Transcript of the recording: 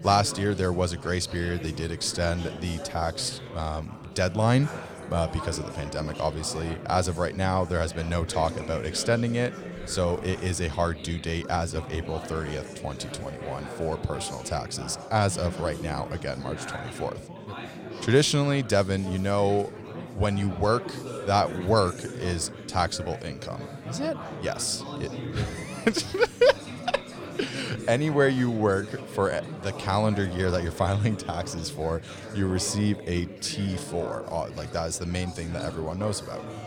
last year there was a grace period they did extend the tax um, deadline uh, because of the pandemic obviously as of right now there has been no talk about extending it so it is a hard due date as of april 30th 2021 for personal taxes as of right now again march 24th yep. traditionally devin you know when you work. That work is taxable income. Is it? Yes. Yeah. Anywhere you work for the calendar year that you're filing taxes for, you receive a T4. Uh, like that is the main thing that everyone knows about. Yeah.